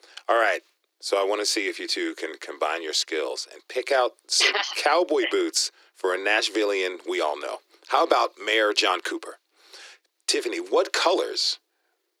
All right. So, I want to see if you two can combine your skills and pick out some cowboy boots for a nashvilleian we all know how about mayor john cooper tiffany what colors